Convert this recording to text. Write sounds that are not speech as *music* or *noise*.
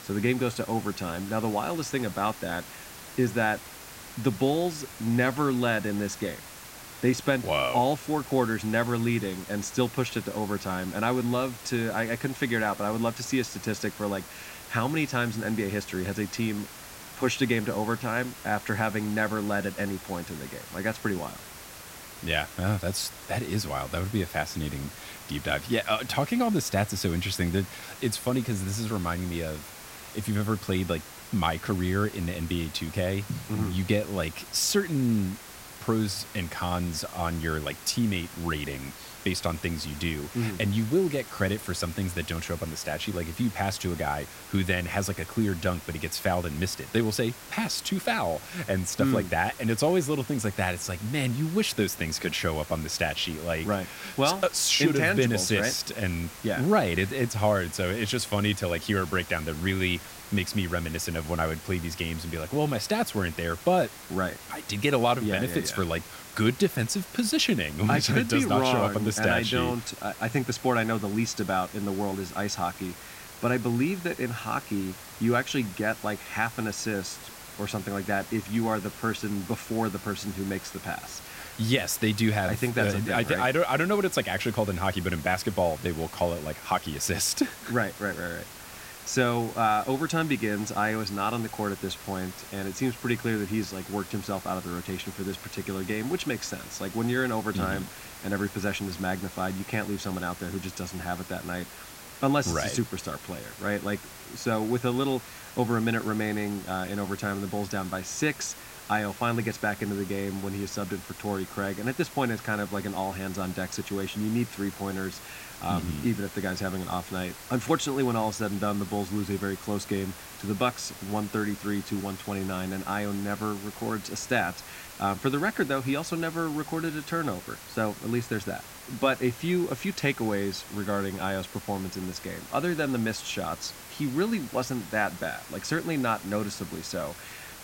So the game goes to overtime. Now, the wildest thing about that is that. The Bulls never led in this game. They spent Whoa. all four quarters never leading and still pushed it to overtime. And I would love to—I I couldn't figure it out—but I would love to see a statistic for like how many times in NBA history has a team pushed a game to overtime after having never led at any point in the game. Like that's pretty wild. Yeah, oh, that's that is wild. That would be a fascinating deep dive. Yeah, uh, talking all the stats is so interesting. They're, it's funny because this is reminding me of if you've ever played like. My career in the NBA 2K, mm-hmm. you get like certain pros and cons on your like teammate rating based on things you do mm. and you will get credit for some things that don't show up on the stat sheet like if you pass to a guy who then has like a clear dunk but he gets fouled and missed it they will say pass to foul and stuff mm. like that and it's always little things like that it's like man you wish those things could show up on the stat sheet like right. well, st- should have been assist right? and yeah. right it, it's hard so it's just funny to like hear a breakdown that really makes me reminiscent of when I would play these games and be like well my stats weren't there but right, I did get a lot of yeah, benefits yeah, yeah. Yeah. for like good defensive positioning which I could does be not wrong, show up on the statue. And I don't I think the sport I know the least about in the world is ice hockey but I believe that in hockey you actually get like half an assist or something like that if you are the person before the person who makes the pass yes they do have I think that's uh, a thing, I, th- right? I, don't, I don't know what it's like actually called in hockey but in basketball they will call it like hockey assist *laughs* right right right right so uh, overtime begins iO is not on the court at this point and it seems pretty clear that he's like worked himself out of the rotation for this particular game, which makes sense like when you're in overtime mm-hmm. and every possession is magnified, you can't leave someone out there who just doesn't have it that night. Unless it's right. a superstar player, right? Like, so with a little over a minute remaining uh, in overtime, and the Bulls down by six, Io finally gets back into the game when he is subbed in for Tory Craig. And at this point, it's kind of like an all hands on deck situation. You need three pointers, um, mm-hmm. even if the guy's having an off night. Unfortunately, when all is said and done, the Bulls lose a very close game to the Bucks, one thirty three to one twenty nine, and Io never records a stat. Um, for the record, though, he also never recorded a turnover. So at least there's that but a few a few takeaways regarding Ios performance in this game other than the missed shots he really wasn't that bad like certainly not noticeably so